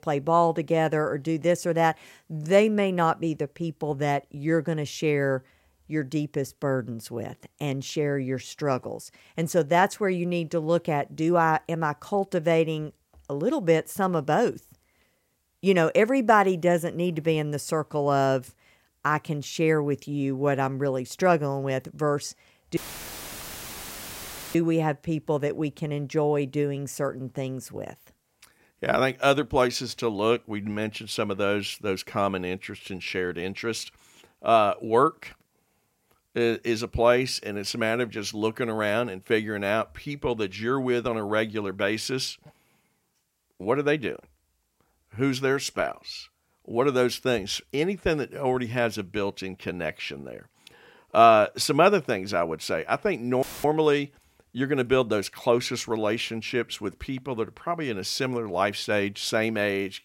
play ball together or do this or that. They may not be the people that you're going to share your deepest burdens with and share your struggles. And so that's where you need to look at do I, am I cultivating a little bit, some of both? You know, everybody doesn't need to be in the circle of, I can share with you what I'm really struggling with, versus, do we have people that we can enjoy doing certain things with? Yeah, I think other places to look, we'd mentioned some of those those common interests and shared interests. Uh, work is a place, and it's a matter of just looking around and figuring out people that you're with on a regular basis. What are they doing? Who's their spouse? What are those things? Anything that already has a built in connection there. Uh, some other things I would say, I think normally. You're going to build those closest relationships with people that are probably in a similar life stage, same age,